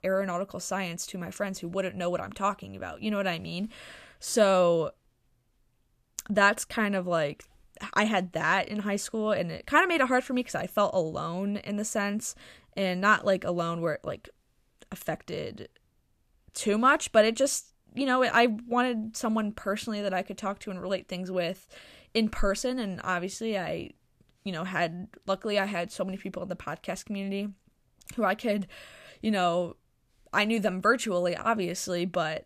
aeronautical science to my friends who wouldn't know what I'm talking about. You know what I mean? So that's kind of like i had that in high school and it kind of made it hard for me cuz i felt alone in the sense and not like alone where it like affected too much but it just you know i wanted someone personally that i could talk to and relate things with in person and obviously i you know had luckily i had so many people in the podcast community who i could you know i knew them virtually obviously but